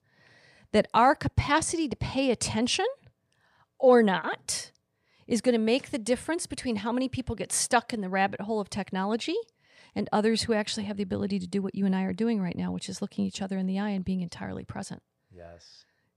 that our capacity to pay attention or not is gonna make the difference between how many people get stuck in the rabbit hole of technology and others who actually have the ability to do what you and I are doing right now, which is looking each other in the eye and being entirely present. Yes.